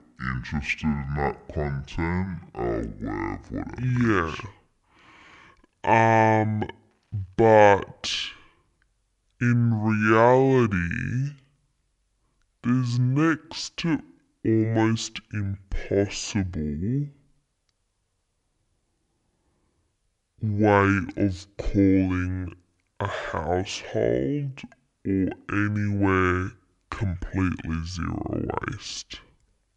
interested in that content are aware of what it means. Yeah, um, but in reality, there's next to almost impossible way of calling. A household or anywhere completely zero waste.